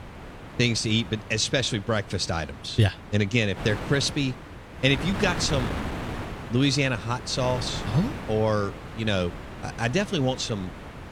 things to eat but especially breakfast items yeah and again if they're crispy and if you've got some louisiana hot sauce oh. or you know I, I definitely want some